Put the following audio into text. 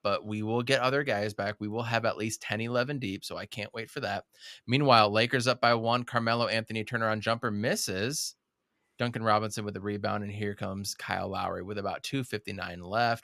but we will get other guys back. We will have at least 10, 11 deep. So I can't wait for that. Meanwhile, Lakers up by one. Carmelo Anthony Turner on jumper misses. Duncan Robinson with the rebound, and here comes Kyle Lowry with about 2:59 left.